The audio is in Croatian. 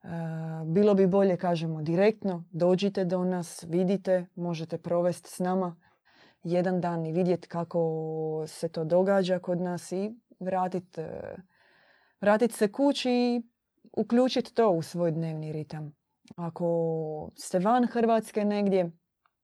Bilo bi bolje, kažemo, direktno. Dođite do nas, vidite, možete provesti s nama jedan dan i vidjeti kako se to događa kod nas i vratiti vratit se kući i uključiti to u svoj dnevni ritam ako ste van Hrvatske negdje,